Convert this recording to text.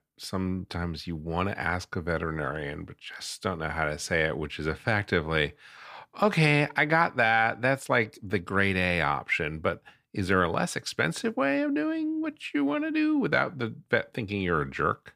sometimes you want to ask a veterinarian but just don't know how to say it, which is effectively, okay, I got that. That's like the grade A option. but, is there a less expensive way of doing what you want to do without the vet thinking you're a jerk?